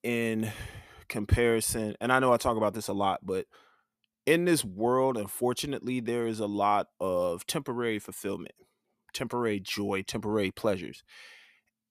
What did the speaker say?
in comparison. And I know I talk about this a lot, but in this world, unfortunately, there is a lot of temporary fulfillment, temporary joy, temporary pleasures.